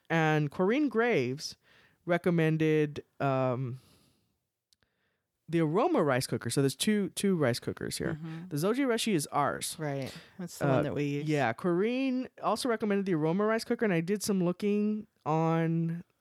and Corrine Graves recommended um, the Aroma rice cooker. So there's two two rice cookers here. Mm-hmm. The Zojirushi is ours, right? That's the uh, one that we use. Yeah, Corrine also recommended the Aroma rice cooker, and I did some looking. On